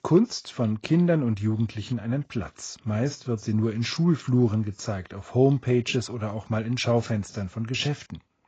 Kunst von Kindern und Jugendlichen einen Platz? Meist wird sie nur in Schulfluren gezeigt, auf Homepages oder auch mal in Schaufenstern von Geschäften.